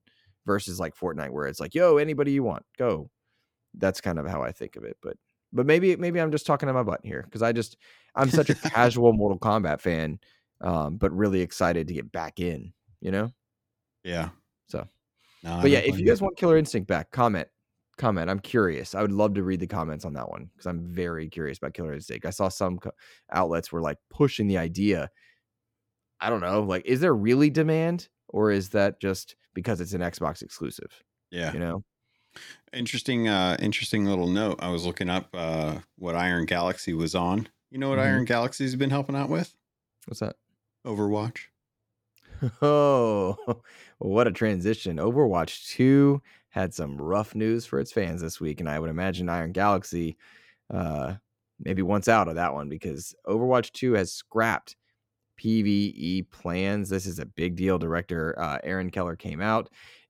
versus like Fortnite, where it's like, yo, anybody you want, go. That's kind of how I think of it. But but maybe maybe I'm just talking to my butt here because I just, I'm such a casual Mortal Kombat fan, um, but really excited to get back in, you know? Yeah. No, but I yeah, if you guys want mind. killer instinct back, comment. Comment. I'm curious. I would love to read the comments on that one cuz I'm very curious about Killer Instinct. I saw some co- outlets were like pushing the idea. I don't know, like is there really demand or is that just because it's an Xbox exclusive? Yeah. You know. Interesting uh interesting little note. I was looking up uh what Iron Galaxy was on. You know what mm-hmm. Iron Galaxy's been helping out with? What's that? Overwatch. Oh, what a transition! Overwatch Two had some rough news for its fans this week, and I would imagine Iron Galaxy, uh, maybe once out of that one because Overwatch Two has scrapped PVE plans. This is a big deal. Director uh, Aaron Keller came out